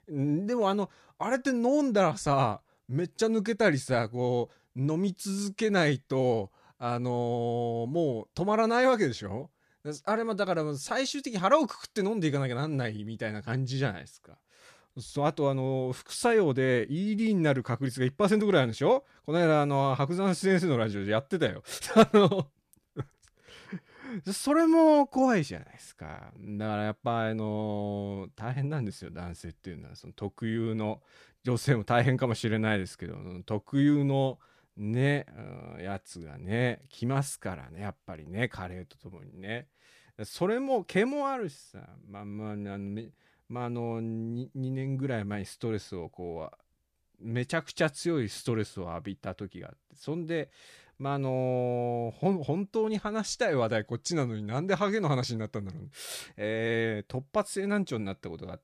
でもあのあれって飲んだらさめっちゃ抜けたりさこう飲み続けないとあのー、もう止まらないわけでしょあれもだから最終的に腹をくくって飲んでいかなきゃなんないみたいな感じじゃないですかそうあとあの副作用で ED になる確率が1%ぐらいあるんでしょこの間あの白山先生のラジオでやってたよ あの それも怖いいじゃないですかだからやっぱあの大変なんですよ男性っていうのはその特有の女性も大変かもしれないですけど特有のねやつがね来ますからねやっぱりねカレーとともにね。それも毛もあるしさまあまあねあの2年ぐらい前にストレスをこうめちゃくちゃゃく強いスストレスを浴びた時があってそんでまああのー、ほ本当に話したい話題こっちなのに何でハゲの話になったんだろう、えー、突発性難聴になったことがあ